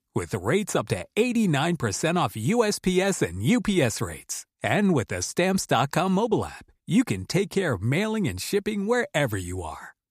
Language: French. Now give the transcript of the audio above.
With rates up to 89% off USPS and UPS rates. And with the Stamps.com mobile app, you can take care of mailing and shipping wherever you are.